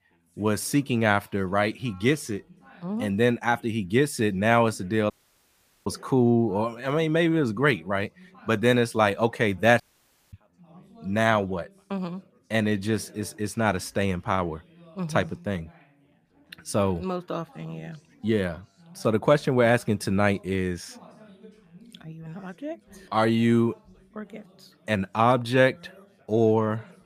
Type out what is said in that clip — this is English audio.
was seeking after right he gets it mm-hmm. and then after he gets it now it's a deal was cool or i mean maybe it was great right but then it's like okay that's now what mm-hmm. and it just it's it's not a stay in power mm-hmm. type of thing so most often yeah yeah so the question we're asking tonight is are you an object are you or a gift? an object or